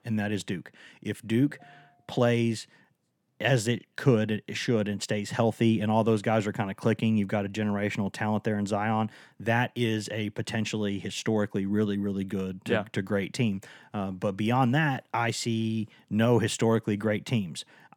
and that is Duke. If Duke plays as it could, it should, and stays healthy, and all those guys are kind of clicking, you've got a generational talent there in Zion, that is a potentially historically really, really good to, yeah. to great team. Uh, but beyond that, I see no historically great teams.